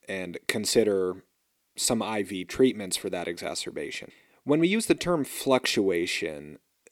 and consider some IV treatments for that exacerbation. When we use the term fluctuation,